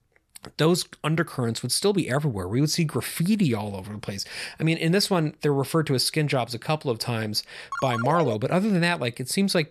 Those undercurrents would still be everywhere. We would see graffiti all over the place. I mean, in this one, they're referred to as skin jobs a couple of times by Marlowe. But other than that, like it seems like